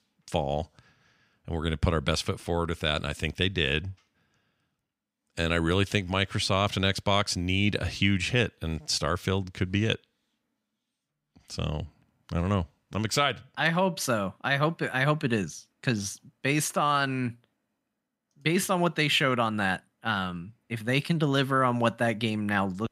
fall and we're going to put our best foot forward with that and i think they did and i really think microsoft and xbox need a huge hit and starfield could be it so i don't know I'm excited. I hope so. I hope it, I hope it is cuz based on based on what they showed on that um if they can deliver on what that game now